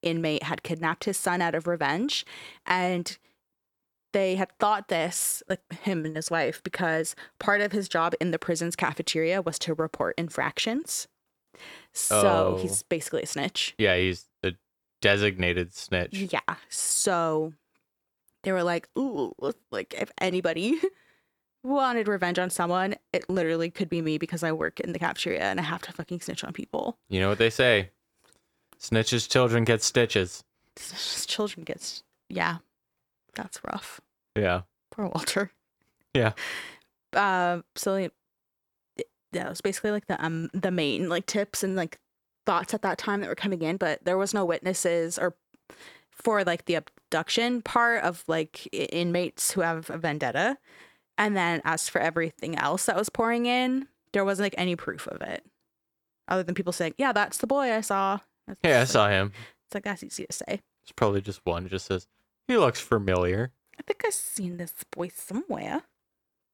inmate had kidnapped his son out of revenge. And they had thought this, like him and his wife, because part of his job in the prison's cafeteria was to report infractions. So oh. he's basically a snitch. Yeah, he's the designated snitch. Yeah. So they were like, "Ooh, like if anybody wanted revenge on someone, it literally could be me because I work in the cafeteria and I have to fucking snitch on people." You know what they say? Snitches' children get stitches. children get yeah. That's rough. Yeah. Poor Walter. Yeah. uh, so. Like, yeah, it was basically like the um the main like tips and like thoughts at that time that were coming in, but there was no witnesses or for like the abduction part of like I- inmates who have a vendetta. And then as for everything else that was pouring in, there wasn't like any proof of it. Other than people saying, Yeah, that's the boy I saw. Hey, yeah, I like, saw him. It's like that's easy to say. It's probably just one just says he looks familiar. I think I've seen this boy somewhere.